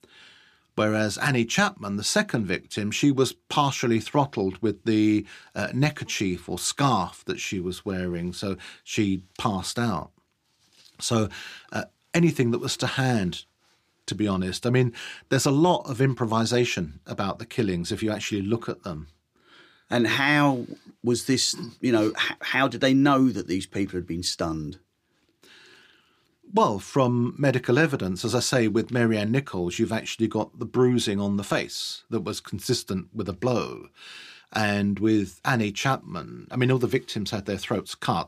Whereas Annie Chapman, the second victim, she was partially throttled with the uh, neckerchief or scarf that she was wearing, so she passed out. So, uh, anything that was to hand. To be honest, I mean, there's a lot of improvisation about the killings if you actually look at them. And how was this? You know, how did they know that these people had been stunned? Well, from medical evidence, as I say, with Marianne Nichols, you've actually got the bruising on the face that was consistent with a blow. And with Annie Chapman, I mean, all the victims had their throats cut,